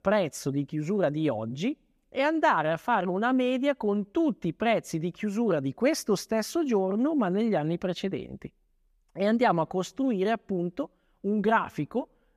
prezzo di chiusura di oggi e andare a fare una media con tutti i prezzi di chiusura di questo stesso giorno ma negli anni precedenti. E andiamo a costruire appunto un grafico